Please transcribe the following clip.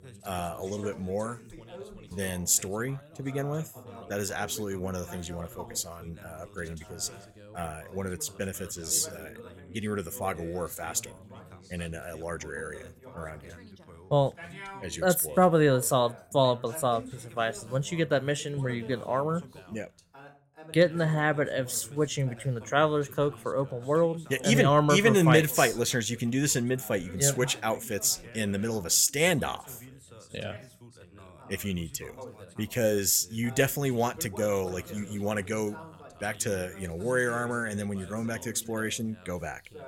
uh, a little bit more than story to begin with, that is absolutely one of the things you want to focus on uh, upgrading because uh, one of its benefits is uh, getting rid of the fog of war faster and in a, a larger area around you. Well, As you that's explore. probably the solid follow-up, but a solid piece of advice. Is once you get that mission where you get an armor, yeah, get in the habit of switching between the traveler's cloak for open world, yeah, and even the armor even for in fights. mid-fight, listeners, you can do this in mid-fight. You can yep. switch outfits in the middle of a standoff, yeah, if you need to, because you definitely want to go like you, you want to go back to you know warrior armor, and then when you're going back to exploration, go back.